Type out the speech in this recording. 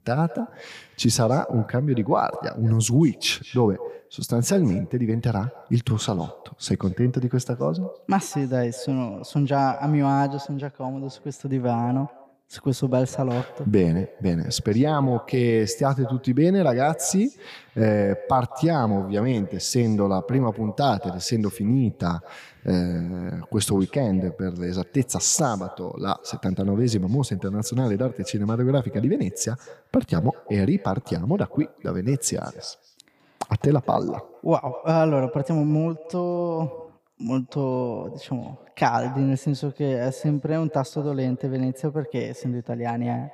ci sarà un cambio di guardia, uno switch, dove Sostanzialmente diventerà il tuo salotto. Sei contento di questa cosa? Ma sì, dai, sono, sono già a mio agio, sono già comodo su questo divano, su questo bel salotto. Bene, bene, speriamo che stiate tutti bene, ragazzi. Eh, partiamo ovviamente, essendo la prima puntata ed essendo finita eh, questo weekend, per l'esattezza sabato, la 79esima mostra internazionale d'arte e cinematografica di Venezia. Partiamo e ripartiamo da qui, da Venezia a te la palla Wow. allora partiamo molto molto diciamo caldi nel senso che è sempre un tasto dolente Venezia perché essendo italiani è